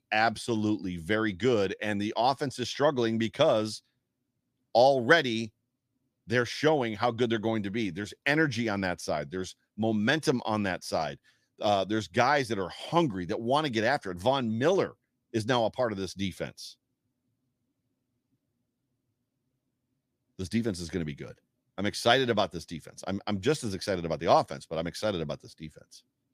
absolutely very good. And the offense is struggling because already they're showing how good they're going to be. There's energy on that side, there's momentum on that side. Uh, there's guys that are hungry that want to get after it. Von Miller is now a part of this defense. This defense is going to be good. I'm excited about this defense. I'm, I'm just as excited about the offense, but I'm excited about this defense.